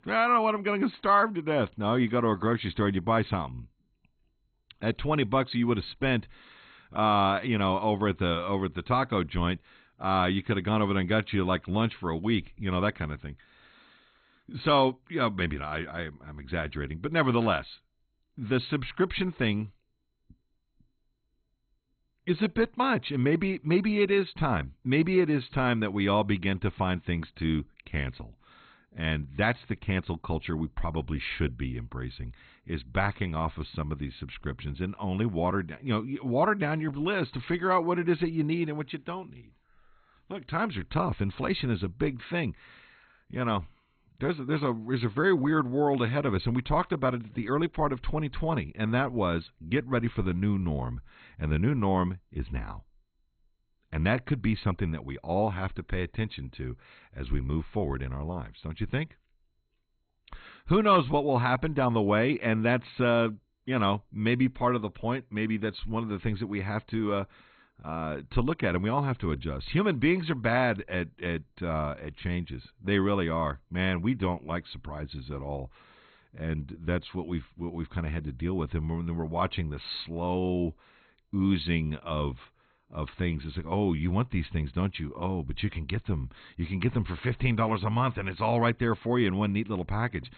don't know what I'm going to starve to death. No, you go to a grocery store and you buy something. At twenty bucks, you would have spent, uh, you know, over at the over at the taco joint. Uh, you could have gone over there and got you like lunch for a week. You know that kind of thing. So yeah, you know, maybe not. I, I I'm exaggerating, but nevertheless, the subscription thing. Is a bit much, and maybe maybe it is time. Maybe it is time that we all begin to find things to cancel, and that's the cancel culture we probably should be embracing: is backing off of some of these subscriptions and only water down, you know water down your list to figure out what it is that you need and what you don't need. Look, times are tough. Inflation is a big thing, you know there's there's a there's a very weird world ahead of us, and we talked about it at the early part of twenty twenty and that was get ready for the new norm, and the new norm is now and that could be something that we all have to pay attention to as we move forward in our lives, don't you think who knows what will happen down the way and that's uh you know maybe part of the point, maybe that's one of the things that we have to uh uh, to look at, and we all have to adjust. Human beings are bad at at uh, at changes. They really are, man. We don't like surprises at all, and that's what we've what we've kind of had to deal with. And when we're watching the slow oozing of of things, it's like, oh, you want these things, don't you? Oh, but you can get them. You can get them for fifteen dollars a month, and it's all right there for you in one neat little package.